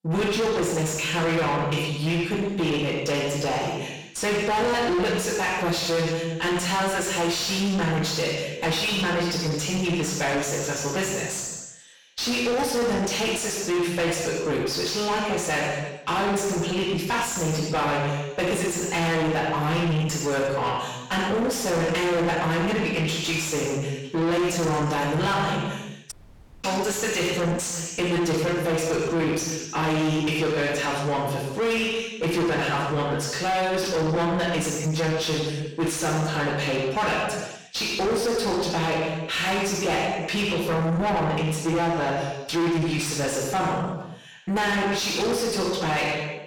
would your business carry on if you couldn't be in it day to day? So Bella looks at that question and tells us how she managed it, how she managed to continue this very successful business. She also then takes us through Facebook groups, which, like I said, I was completely fascinated by because it's an area that I need to work on and also an area that I'm going to be introducing later on down the line. told us the difference in the different Facebook groups, i.e., if you're going to have one for free, if you're going to have one that's closed, or one that is in conjunction with some kind of paid product. She also talked about how to get people from one into the other through the use of as a funnel. Now, she also talked about